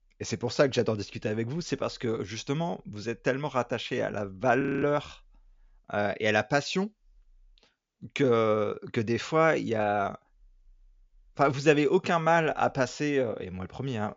et c'est pour ça que j'adore discuter avec vous, c'est parce que justement vous êtes tellement rattaché à la valeur euh, et à la passion que, que des fois il y a enfin, vous n'avez aucun mal à passer, euh, et moi le premier hein,